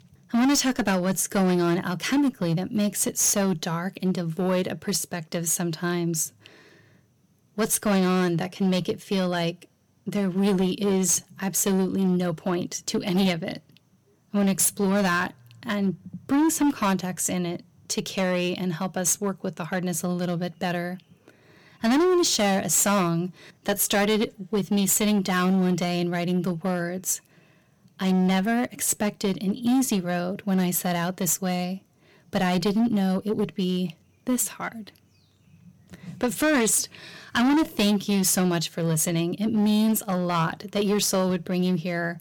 I wanna talk about what's going on alchemically that makes it so dark and devoid of perspective sometimes. What's going on that can make it feel like there really is absolutely no point to any of it? I want to explore that and bring some context in it to carry and help us work with the hardness a little bit better. And then I'm going to share a song that started with me sitting down one day and writing the words I never expected an easy road when I set out this way, but I didn't know it would be this hard. But first, I want to thank you so much for listening. It means a lot that your soul would bring you here